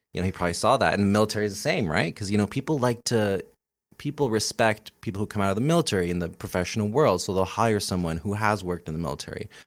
you know, he probably saw that, and the military is the same, right? Because you know, people like to, people respect people who come out of the military in the professional world, so they'll hire someone who has worked in the military